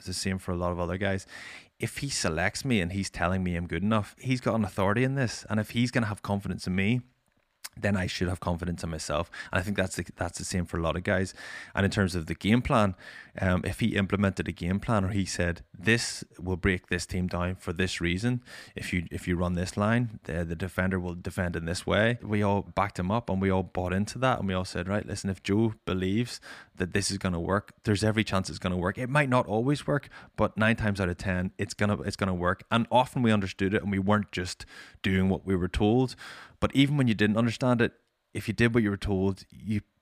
the same for a lot of other guys. If he selects me and he's telling me I'm good enough, he's got an authority in this. And if he's going to have confidence in me. Then I should have confidence in myself, and I think that's the, that's the same for a lot of guys. And in terms of the game plan, um, if he implemented a game plan or he said this will break this team down for this reason, if you if you run this line, the, the defender will defend in this way. We all backed him up, and we all bought into that, and we all said, right, listen, if Joe believes that this is going to work, there's every chance it's going to work. It might not always work, but nine times out of ten, it's gonna it's gonna work. And often we understood it, and we weren't just doing what we were told. But even when you didn't understand it, if you did what you were told, you